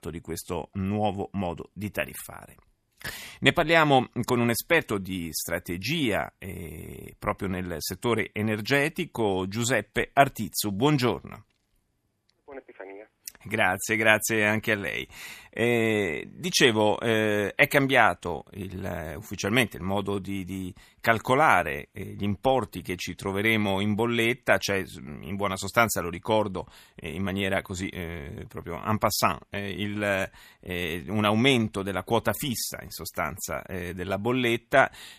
di questo nuovo modo di tariffare. Ne parliamo con un esperto di strategia eh, proprio nel settore energetico, Giuseppe Artizu. Buongiorno. Grazie, grazie anche a lei. Eh, dicevo, eh, è cambiato il, uh, ufficialmente il modo di, di calcolare eh, gli importi che ci troveremo in bolletta, cioè in buona sostanza lo ricordo eh, in maniera così eh, proprio en passant, eh, il, eh, un aumento della quota fissa in sostanza, eh, della bolletta,